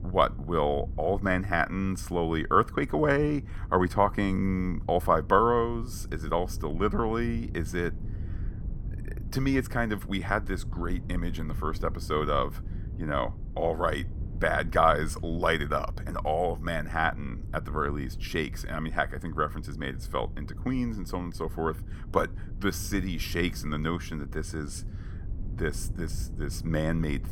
what will all of Manhattan slowly earthquake away? Are we talking all five boroughs? Is it all still literally? Is it. To me, it's kind of. We had this great image in the first episode of, you know, all right bad guys light it up and all of manhattan at the very least shakes and i mean heck i think references made it's felt into queens and so on and so forth but the city shakes and the notion that this is this this this man-made